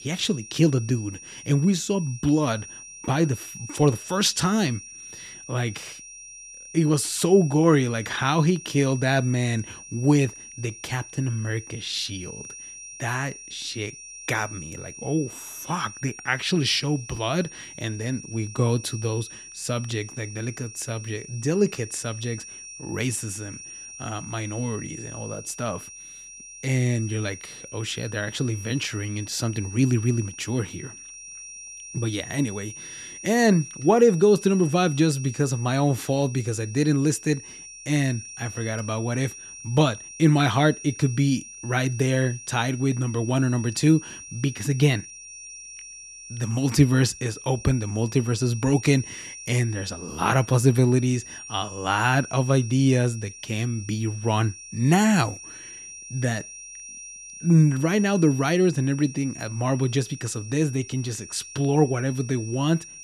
actually killed a dude and we saw blood by the f- for the first time like it was so gory like how he killed that man with the captain america shield that shit got me like oh fuck they actually show blood and then we go to those subjects like delicate subject delicate subjects racism uh, minorities and all that stuff and you're like oh shit they're actually venturing into something really really mature here but yeah anyway and what if goes to number five just because of my own fault because i didn't list it and i forgot about what if but in my heart it could be Right there, tied with number one or number two, because again, the multiverse is open, the multiverse is broken, and there's a lot of possibilities, a lot of ideas that can be run now. That right now, the writers and everything at Marvel, just because of this, they can just explore whatever they want.